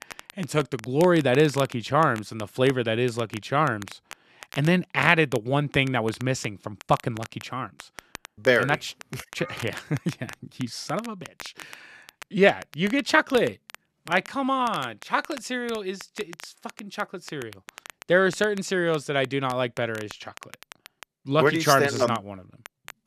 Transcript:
and took the glory that is lucky charms and the flavor that is lucky charms. And then added the one thing that was missing from fucking Lucky Charms. Barry, and that's, yeah, yeah, you son of a bitch. Yeah, you get chocolate. Like, come on, chocolate cereal is—it's fucking chocolate cereal. There are certain cereals that I do not like better as chocolate. Lucky Charms is on, not one of them.